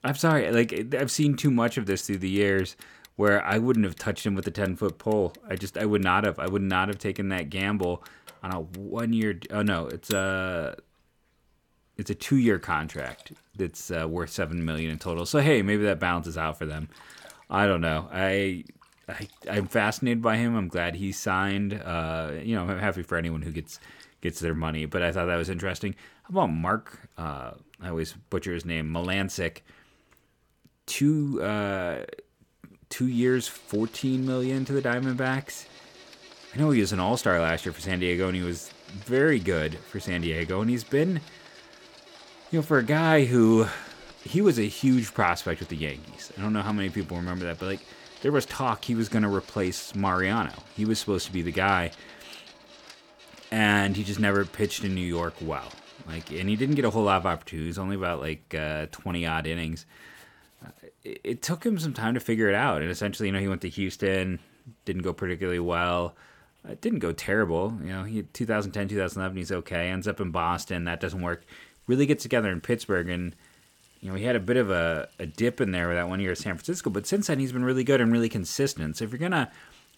I'm sorry, like I've seen too much of this through the years, where I wouldn't have touched him with a ten foot pole. I just, I would not have, I would not have taken that gamble on a one year. Oh no, it's a, it's a two year contract that's uh, worth seven million in total. So hey, maybe that balances out for them. I don't know, I. I'm fascinated by him. I'm glad he signed. Uh you know, I'm happy for anyone who gets gets their money. But I thought that was interesting. How about Mark? Uh I always butcher his name, Melancic. Two uh two years, fourteen million to the Diamondbacks. I know he was an all star last year for San Diego and he was very good for San Diego and he's been you know, for a guy who he was a huge prospect with the Yankees. I don't know how many people remember that, but like there was talk he was going to replace Mariano. He was supposed to be the guy and he just never pitched in New York well. Like and he didn't get a whole lot of opportunities, only about like 20 uh, odd innings. Uh, it, it took him some time to figure it out and essentially, you know, he went to Houston, didn't go particularly well. It uh, didn't go terrible, you know, he had 2010, 2011, he's okay, ends up in Boston, that doesn't work. Really gets together in Pittsburgh and you know, he had a bit of a, a dip in there with that one year at San Francisco, but since then he's been really good and really consistent. So, if you're gonna,